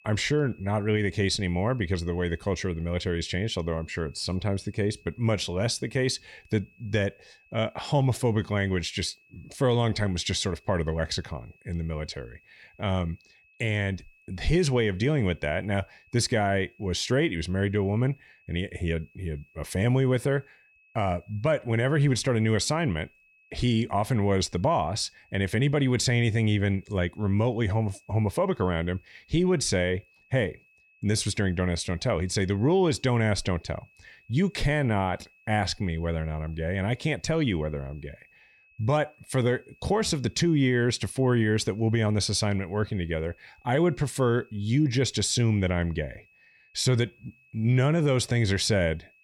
i'm sure not really the case anymore because of the way the culture of the military has changed although i'm sure it's sometimes the case but much less the case that that uh, homophobic language just for a long time was just sort of part of the lexicon in the military um, and his way of dealing with that now this guy was straight he was married to a woman and he he had he had a family with her uh, but whenever he would start a new assignment he often was the boss and if anybody would say anything even like remotely hom- homophobic around him he would say hey and this was during Don't Ask Don't Tell he'd say the rule is don't ask don't tell you cannot ask me whether or not I'm gay and i can't tell you whether i'm gay but for the course of the two years to four years that we'll be on this assignment working together, I would prefer you just assume that I'm gay, so that none of those things are said,